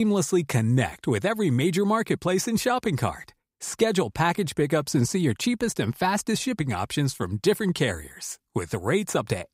connect with every major marketplace and shopping cart. Schedule package pickups and see your cheapest and fastest shipping options from different carriers with rates up to